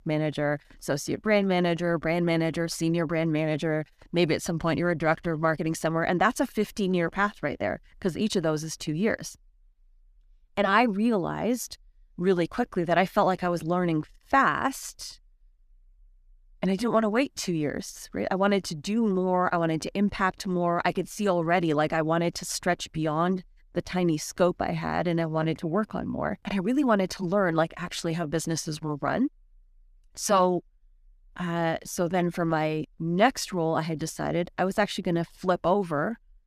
manager, associate brand manager, brand manager, senior brand manager. Maybe at some point you're a director of marketing somewhere. And that's a 15 year path right there because each of those is two years. And I realized really quickly that I felt like I was learning fast and I didn't want to wait two years. Right. I wanted to do more, I wanted to impact more. I could see already like I wanted to stretch beyond. The tiny scope I had, and I wanted to work on more. And I really wanted to learn, like actually, how businesses were run. So, uh, so then for my next role, I had decided I was actually going to flip over,